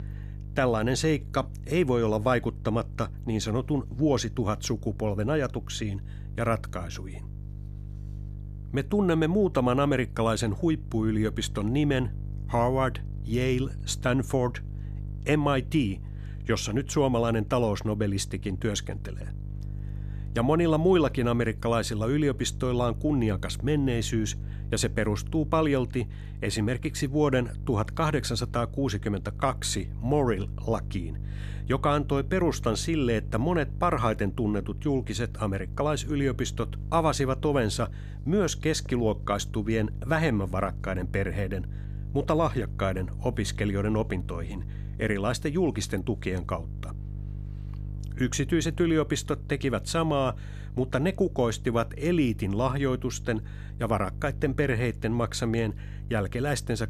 Tällainen seikka ei voi olla vaikuttamatta niin sanotun vuosituhat sukupolven ajatuksiin ja ratkaisuihin. Me tunnemme muutaman amerikkalaisen huippuyliopiston nimen Harvard, Yale, Stanford, MIT, jossa nyt suomalainen talousnobelistikin työskentelee. Ja monilla muillakin amerikkalaisilla yliopistoilla on kunniakas menneisyys, ja se perustuu paljolti esimerkiksi vuoden 1862 Morrill-lakiin, joka antoi perustan sille, että monet parhaiten tunnetut julkiset amerikkalaisyliopistot avasivat ovensa myös keskiluokkaistuvien vähemmän varakkaiden perheiden, mutta lahjakkaiden opiskelijoiden opintoihin erilaisten julkisten tukien kautta. Yksityiset yliopistot tekivät samaa, mutta ne kukoistivat eliitin lahjoitusten ja varakkaiden perheiden maksamien jälkeläistensä